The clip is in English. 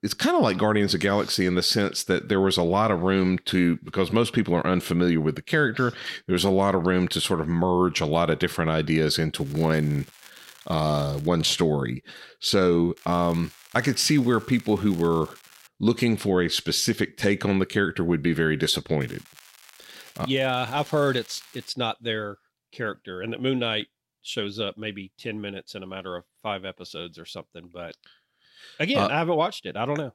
it's kind of like guardians of the galaxy in the sense that there was a lot of room to because most people are unfamiliar with the character there's a lot of room to sort of merge a lot of different ideas into one uh one story so um i could see where people who were looking for a specific take on the character would be very disappointed uh, yeah i've heard it's it's not their character and the moon knight shows up maybe 10 minutes in a matter of five episodes or something but again uh, i haven't watched it i don't know